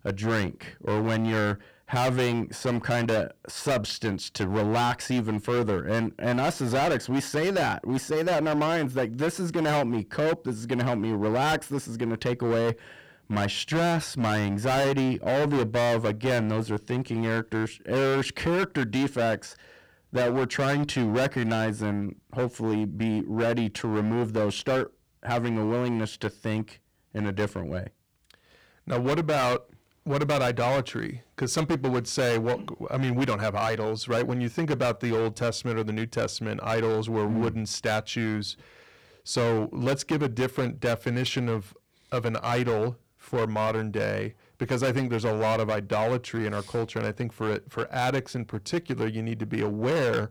a drink or when you're having some kind of substance to relax even further. And, and us as addicts, we say that. We say that in our minds like, this is going to help me cope. This is going to help me relax. This is going to take away my stress, my anxiety, all of the above. Again, those are thinking errors, character defects that we're trying to recognize and hopefully be ready to remove those. Start having a willingness to think. In a different way. Now, what about what about idolatry? Because some people would say, well, I mean, we don't have idols, right? When you think about the Old Testament or the New Testament, idols were mm. wooden statues. So let's give a different definition of of an idol for modern day, because I think there's a lot of idolatry in our culture. And I think for it for addicts in particular, you need to be aware